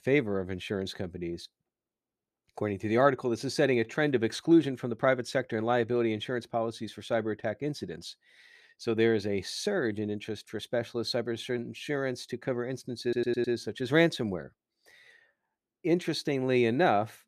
favor of insurance companies. According to the article, this is setting a trend of exclusion from the private sector and liability insurance policies for cyber attack incidents. So there is a surge in interest for specialist cyber insurance to cover instances such as ransomware. Interestingly enough,